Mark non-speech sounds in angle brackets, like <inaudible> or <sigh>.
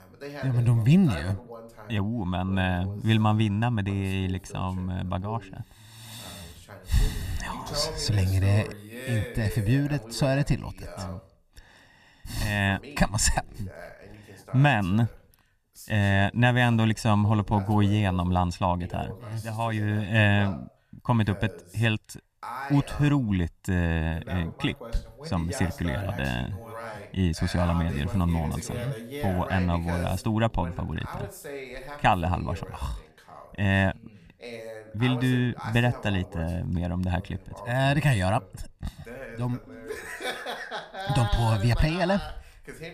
Ja men de vinner ju Jo, men vill man vinna med det i, liksom, bagaget? Ja, så, så länge det inte är förbjudet så är det tillåtet ja. eh, <laughs> Kan man säga Men, eh, när vi ändå liksom håller på att gå igenom landslaget här mm. Det har ju eh, kommit upp ett helt otroligt eh, eh, klipp Som cirkulerade i sociala medier för någon månad sedan mm. På en av våra stora poddfavoriter Kalle Halvarsson oh. eh, Vill du berätta lite mer om det här klippet? Eh, det kan jag göra De... De på Viaplay eller? Eh,